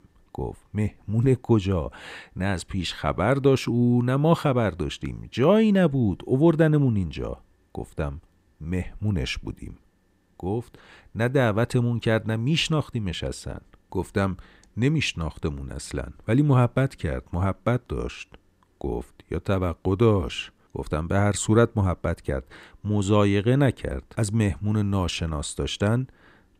گفت مهمون کجا نه از پیش خبر داشت او نه ما خبر داشتیم جایی نبود اووردنمون اینجا گفتم مهمونش بودیم گفت نه دعوتمون کرد نه میشناختیمش اصلا گفتم نمیشناختمون اصلا ولی محبت کرد محبت داشت گفت یا توقع داشت گفتم به هر صورت محبت کرد مزایقه نکرد از مهمون ناشناس داشتن